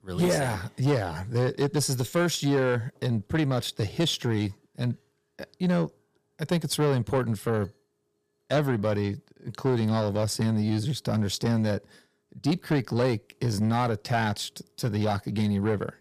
released. yeah yeah the, it, this is the first year in pretty much the history and you know I think it's really important for everybody, including all of us and the users, to understand that Deep Creek Lake is not attached to the Yakagani River,